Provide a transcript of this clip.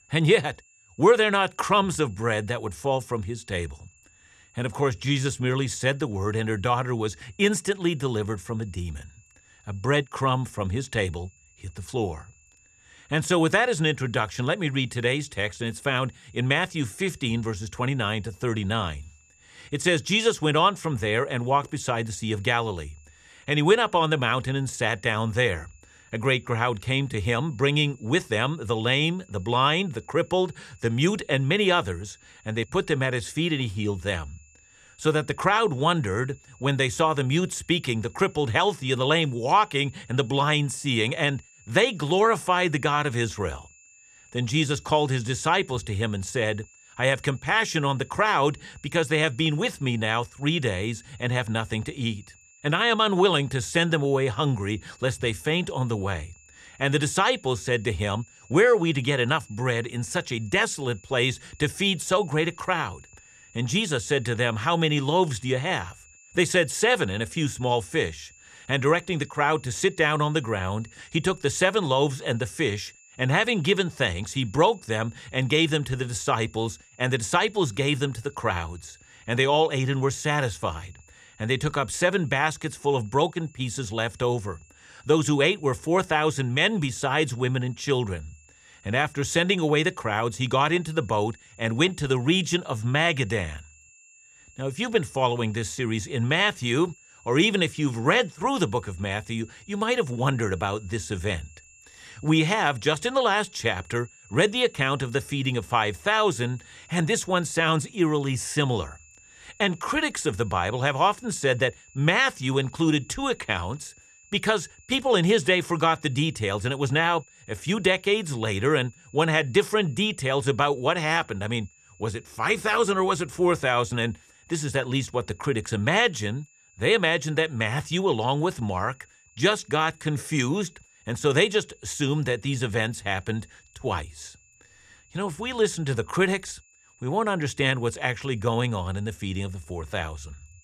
and yet were there not crumbs of bread that would fall from his table and of course jesus merely said the word and her daughter was instantly delivered from a demon a bread crumb from his table hit the floor and so with that as an introduction let me read today's text and it's found in matthew 15 verses 29 to 39 it says, Jesus went on from there and walked beside the Sea of Galilee. And he went up on the mountain and sat down there. A great crowd came to him, bringing with them the lame, the blind, the crippled, the mute, and many others. And they put them at his feet and he healed them. So that the crowd wondered when they saw the mute speaking, the crippled healthy, and the lame walking, and the blind seeing. And they glorified the God of Israel. Then Jesus called his disciples to him and said, I have compassion on the crowd, because they have been with me now three days and have nothing to eat. And I am unwilling to send them away hungry, lest they faint on the way. And the disciples said to him, Where are we to get enough bread in such a desolate place to feed so great a crowd? And Jesus said to them, How many loaves do you have? They said, Seven and a few small fish. And directing the crowd to sit down on the ground, he took the seven loaves and the fish. And having given thanks, he broke them and gave them to the disciples, and the disciples gave them to the crowds. And they all ate and were satisfied. And they took up seven baskets full of broken pieces left over. Those who ate were 4,000 men besides women and children. And after sending away the crowds, he got into the boat and went to the region of Magadan. Now, if you've been following this series in Matthew, or even if you've read through the book of Matthew, you might have wondered about this event. We have, just in the last chapter, read the account of the feeding of 5,000, and this one sounds eerily similar. And critics of the Bible have often said that Matthew included two accounts because people in his day forgot the details, and it was now a few decades later, and one had different details about what happened. I mean, was it 5,000 or was it 4,000? And this is at least what the critics imagine. They imagine that Matthew, along with Mark, just got confused. And so they just assumed that these events happened twice. You know, if we listen to the critics, we won't understand what's actually going on in the feeding of the 4,000.